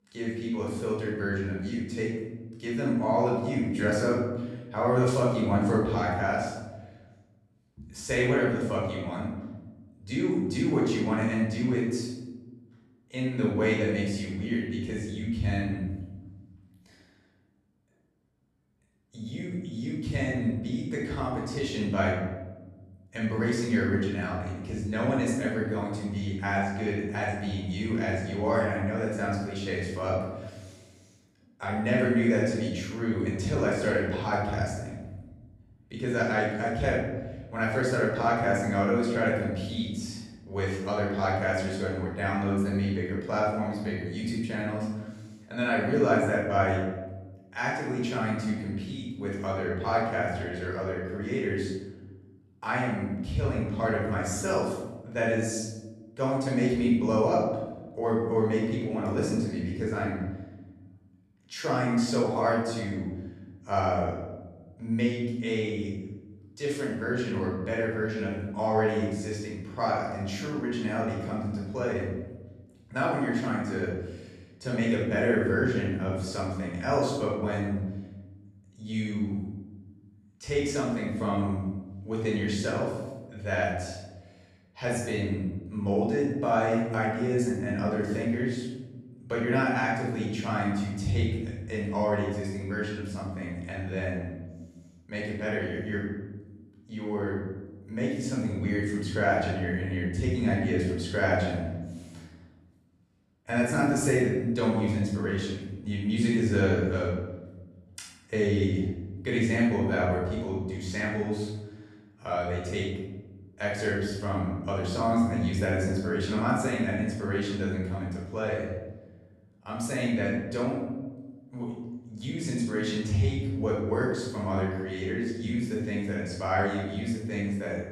give people a filtered version of you. Take give them all of you. Dress up however the fuck you want for a podcast. Say whatever the fuck you want. Do do what you want and do it in the way that makes you weird because you can you You can beat the competition by embracing your originality because no one is ever going to be as good as being you as you are, and I know that sounds cliche as fuck. I never knew that to be true until I started podcasting because i I, I kept when I first started podcasting, I would always try to compete with other podcasters who had more downloads than me, bigger platforms, bigger YouTube channels, and then I realized that by Actively trying to compete with other podcasters or other creators, I am killing part of myself that is going to make me blow up or or make people want to listen to me because I'm trying so hard to uh, make a different version or a better version of an already existing product. And true originality comes into play not when you're trying to. To make a better version of something else, but when you take something from within yourself that has been molded by ideas and, and other thinkers, but you're not actively trying to take an already existing version of something and then make it better you're you're, you're making something weird from scratch and you're and you're taking ideas from scratch and and that's not to say that don't use inspiration. You, music is a, a a good example of that, where people do samples, uh, they take excerpts from other songs, and they use that as inspiration. I'm not saying that inspiration doesn't come into play. I'm saying that don't w- use inspiration. Take what works from other creators. Use the things that inspire you. Use the things that